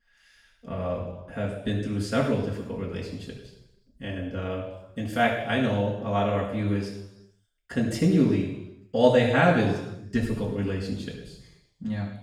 uh, have been through several difficult relationships and, uh, in fact, I know a lot of our viewers continually all they have is difficult relationships,